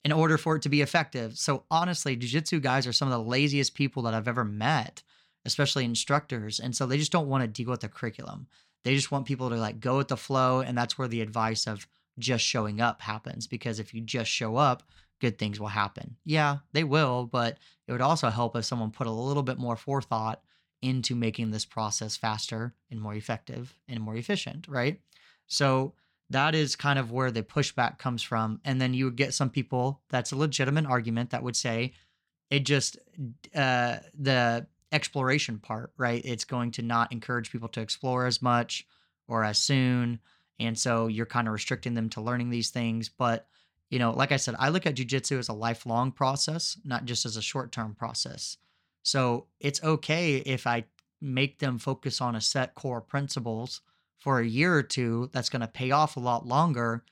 in order for it to be effective. So honestly, jujitsu guys are some of the laziest people that I've ever met, especially instructors. And so they just don't want to deal with the curriculum. They just want people to like go with the flow. And that's where the advice of just showing up happens because if you just show up, good things will happen. Yeah, they will, but it would also help if someone put a little bit more forethought into making this process faster and more effective and more efficient, right? So that is kind of where the pushback comes from. And then you would get some people that's a legitimate argument that would say it just uh, the exploration part, right? It's going to not encourage people to explore as much or as soon. And so you're kind of restricting them to learning these things, but you know, like I said, I look at jujitsu as a lifelong process, not just as a short-term process. So it's okay if I make them focus on a set core principles for a year or two. That's going to pay off a lot longer